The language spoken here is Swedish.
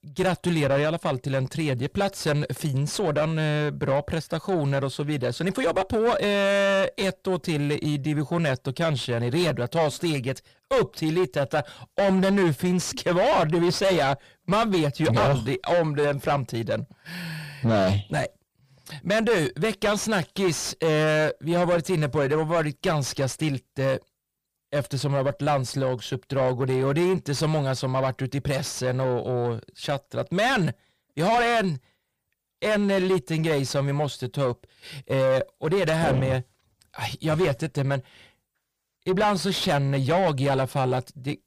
gratulerar i alla fall till en tredjeplats. En fin sådan, eh, bra prestationer och så vidare. Så ni får jobba på eh, ett år till i division 1 och kanske är ni redo att ta steget upp till lite. om det nu finns kvar, det vill säga man vet ju ja. aldrig om den framtiden. Nej. Nej. Men du, veckans snackis. Eh, vi har varit inne på det. Det har varit ganska stilt. Eh, eftersom det har varit landslagsuppdrag och det. Och det är inte så många som har varit ute i pressen och, och chattrat. Men vi har en, en liten grej som vi måste ta upp. Eh, och det är det här mm. med, jag vet inte, men Ibland så känner jag i alla fall att det,